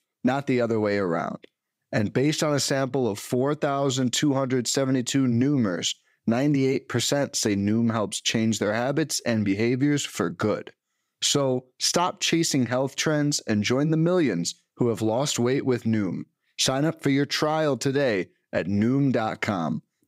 not the other way around. And based on a sample of 4272 noomers, 98% say Noom helps change their habits and behaviors for good. So, stop chasing health trends and join the millions who have lost weight with Noom. Sign up for your trial today at noom.com.